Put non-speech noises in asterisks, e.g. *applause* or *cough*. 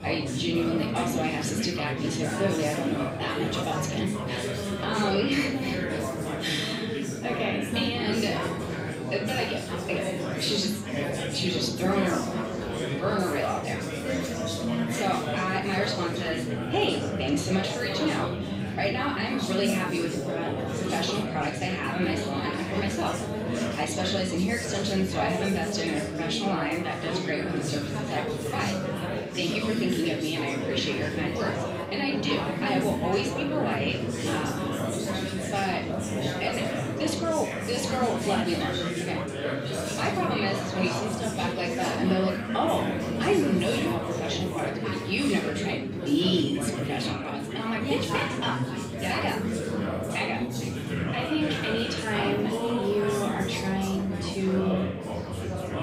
I genuinely also I have cystic acne, so clearly I don't know that much about skin. Um. *laughs* okay, and but I get it. I get it. She's just she's just throwing her throwing a reel out there. So I my response is. Hey, thanks so much for reaching out. Right now, I'm really happy with the pro- professional products I have in my salon and for myself. I specialize in hair extensions, so I have invested in a professional line that does great with the services I provide. Thank you for thinking of me, and I appreciate your kind words. And I do. I will always be polite. Um, but, and this girl, this girl left me alone. Okay. My problem is, is when you send stuff back like that, and they're like, oh, i know you have professional products but you've never tried these professional products and i'm like bitch back up yeah. back up back up i think anytime you are trying to